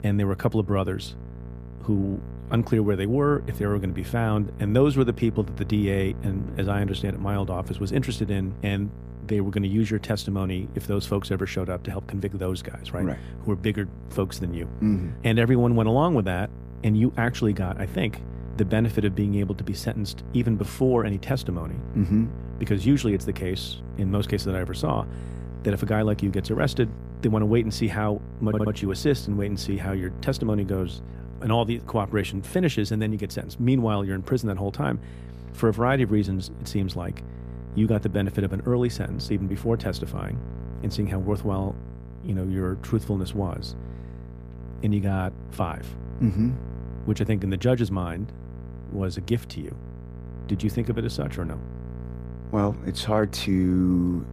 and there were a couple of brothers who unclear where they were, if they were going to be found, and those were the people that the DA, and as I understand it, my old office was interested in, and they were going to use your testimony if those folks ever showed up to help convict those guys, right? right. Who were bigger folks than you, mm-hmm. and everyone went along with that, and you actually got, I think, the benefit of being able to be sentenced even before any testimony, mm-hmm. because usually it's the case in most cases that I ever saw. That if a guy like you gets arrested, they want to wait and see how much you assist and wait and see how your testimony goes, and all the cooperation finishes, and then you get sentenced meanwhile you 're in prison that whole time for a variety of reasons. It seems like you got the benefit of an early sentence even before testifying and seeing how worthwhile you know your truthfulness was, and you got five mm-hmm. which I think in the judge 's mind was a gift to you. Did you think of it as such or no well it's hard to